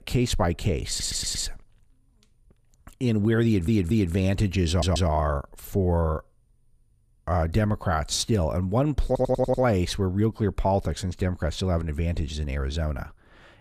case by case in where the advantages are for uh, Democrats still. And one place where real clear politics since Democrats still have an advantage is in Arizona.